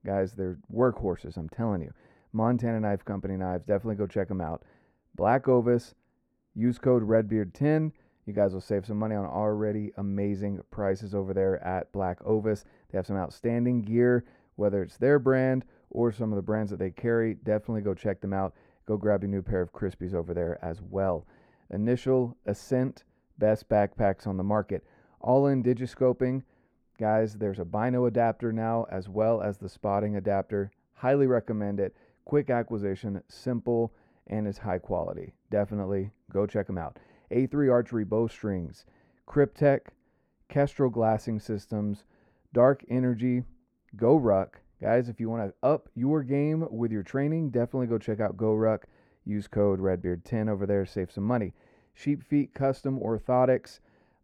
guys, they're workhorses, I'm telling you. Montana Knife Company knives, definitely go check them out. Black Ovis, use code redbeard10. You guys will save some money on already amazing prices over there at Black Ovis. They have some outstanding gear, whether it's their brand or some of the brands that they carry, definitely go check them out. Go grab a new pair of crispies over there as well. Initial Ascent, best backpacks on the market. All in digiscoping, guys, there's a Bino adapter now as well as the spotting adapter. Highly recommend it. Quick acquisition, simple. And it's high quality. Definitely go check them out. A3 Archery Bowstrings, Cryptech, Kestrel Glassing Systems, Dark Energy, GORUCK. Guys, if you want to up your game with your training, definitely go check out GoRuck. Use code Redbeard10 over there, save some money. Sheepfeet Custom Orthotics,